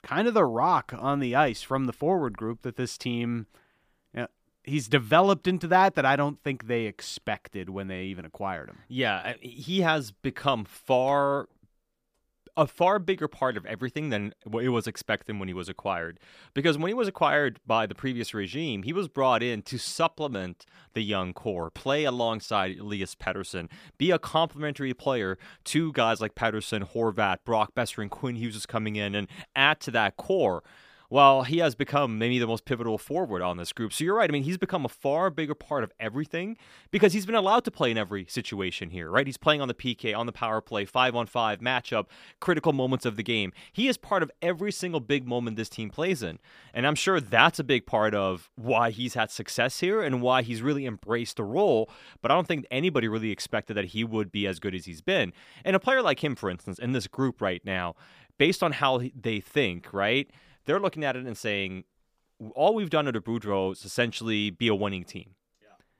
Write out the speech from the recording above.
kind of the rock on the ice from the forward group that this team you know, he's developed into that that i don't think they expected when they even acquired him yeah he has become far a far bigger part of everything than it was expected when he was acquired. Because when he was acquired by the previous regime, he was brought in to supplement the young core, play alongside Elias Petterson be a complementary player to guys like Patterson, Horvat, Brock Besser, and Quinn Hughes coming in and add to that core. Well, he has become maybe the most pivotal forward on this group. So you're right. I mean, he's become a far bigger part of everything because he's been allowed to play in every situation here, right? He's playing on the PK, on the power play, five on five matchup, critical moments of the game. He is part of every single big moment this team plays in. And I'm sure that's a big part of why he's had success here and why he's really embraced the role. But I don't think anybody really expected that he would be as good as he's been. And a player like him, for instance, in this group right now, based on how they think, right? They're looking at it and saying, All we've done at the Boudreaux is essentially be a winning team. Yeah.